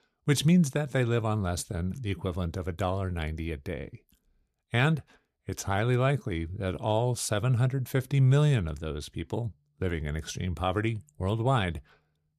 which means that they live on less than the equivalent of a dollar ninety a day, and. It's highly likely that all 750 million of those people living in extreme poverty worldwide